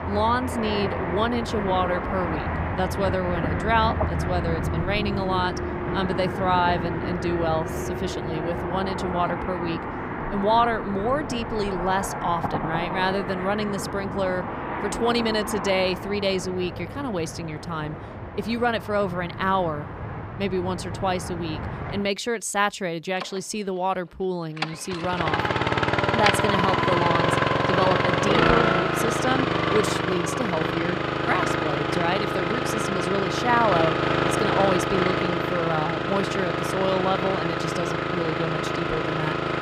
lawns need one inch of water per week. That's whether we're in a drought, that's whether it's been raining a lot, um, but they thrive and, and do well sufficiently with one inch of water per week and water more deeply, less often, right? Rather than running the sprinkler for 20 minutes a day, three days a week, you're kind of wasting your time. If you run it for over an hour, maybe once or twice a week, and make sure it's saturated, you actually see the water pooling and you see runoff. That's going to help the lawns develop a deeper root system, which leads to healthier grass blades, right? If the root system is really shallow, it's going to always be looking for uh, moisture at the soil level, and it just doesn't really go much deeper than that.